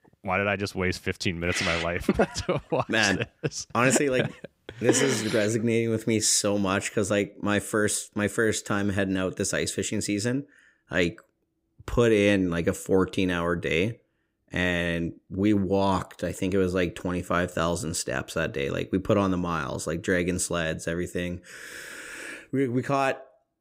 why did i just waste 15 minutes of my life to watch man this? honestly like This is resonating with me so much because, like, my first my first time heading out this ice fishing season, I put in like a fourteen hour day, and we walked. I think it was like twenty five thousand steps that day. Like, we put on the miles, like dragon sleds, everything. We, we caught